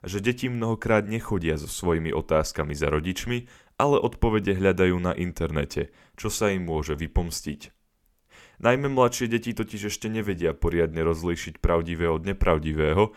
že deti mnohokrát nechodia so svojimi otázkami za rodičmi, ale odpovede hľadajú na internete, čo sa im môže vypomstiť. Najmä mladšie deti totiž ešte nevedia poriadne rozlíšiť pravdivé od nepravdivého